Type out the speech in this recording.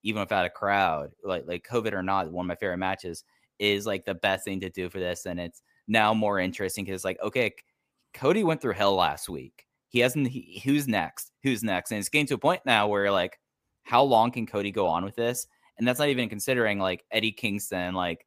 even without a crowd, like, like, COVID or not, one of my favorite matches is like the best thing to do for this. And it's now more interesting because, like, okay, Cody went through hell last week. He hasn't, he, who's next? Who's next? And it's getting to a point now where, like, how long can Cody go on with this? And that's not even considering, like, Eddie Kingston, like,